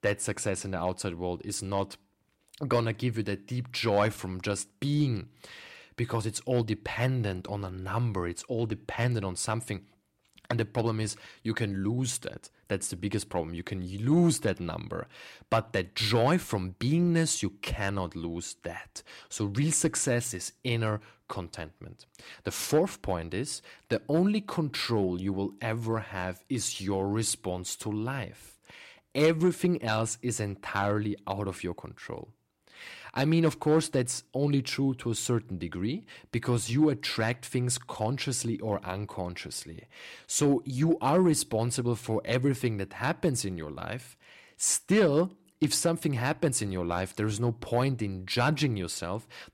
that success in the outside world is not gonna give you that deep joy from just being, because it's all dependent on a number, it's all dependent on something. And the problem is, you can lose that. That's the biggest problem. You can lose that number. But that joy from beingness, you cannot lose that. So, real success is inner contentment. The fourth point is, the only control you will ever have is your response to life. Everything else is entirely out of your control. I mean, of course, that's only true to a certain degree because you attract things consciously or unconsciously. So you are responsible for everything that happens in your life. Still. If something happens in your life, there is no point in judging yourself.